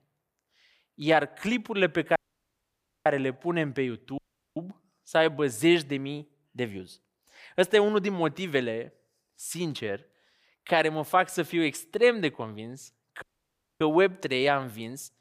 iar clipurile pe care le punem pe YouTube. Să aibă zeci de mii de views. Ăsta e unul din motivele, sincer, care mă fac să fiu extrem de convins că Web3 a învins,